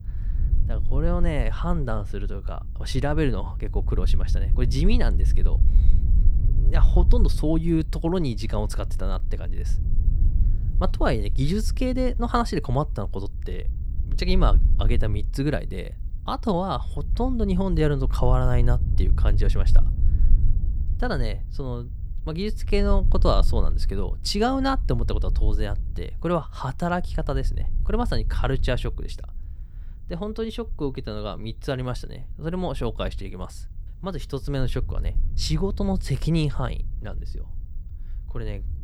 だからこれをね判断するというか調べるの結構苦労しましたねこれ地味なんですけどいやほとんどそういうところに時間を使ってたなって感じです。まあ、とはいえね、技術系での話で困ったのことって、ぶっちゃけ今挙げた3つぐらいで、あとはほとんど日本でやるのと変わらないなっていう感じはしました。ただね、その、まあ、技術系のことはそうなんですけど、違うなって思ったことは当然あって、これは働き方ですね。これまさにカルチャーショックでした。で、本当にショックを受けたのが3つありましたね。それも紹介していきます。まず一つ目のショックはね、仕事の責任範囲なんですよ。これね